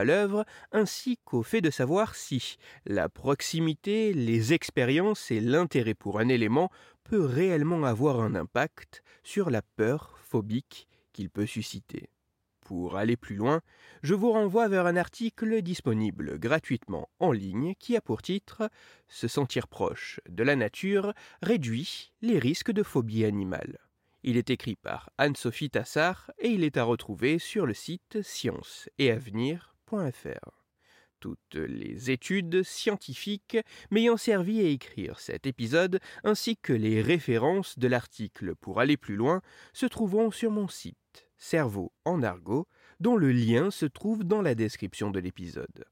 l'œuvre, ainsi qu'au fait de savoir si la proximité, les expériences et l'intérêt pour un élément peut réellement avoir un impact sur la peur phobique qu'il peut susciter. Pour aller plus loin, je vous renvoie vers un article disponible gratuitement en ligne qui a pour titre Se sentir proche de la nature réduit les risques de phobie animale. Il est écrit par Anne-Sophie Tassard et il est à retrouver sur le site science-et-avenir.fr. Toutes les études scientifiques m'ayant servi à écrire cet épisode ainsi que les références de l'article pour aller plus loin se trouvent sur mon site cerveau en argot, dont le lien se trouve dans la description de l'épisode.